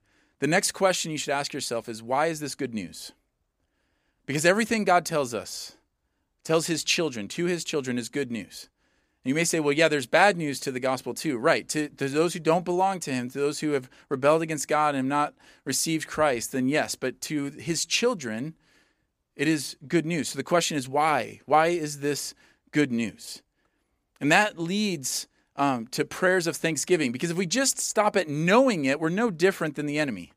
The next question you should ask yourself is why is this good news? Because everything God tells us, tells his children, to his children, is good news. And you may say, well, yeah, there's bad news to the gospel too. Right. To, to those who don't belong to him, to those who have rebelled against God and have not received Christ, then yes. But to his children, it is good news. So the question is why? Why is this good news? And that leads. Um, to prayers of thanksgiving. Because if we just stop at knowing it, we're no different than the enemy.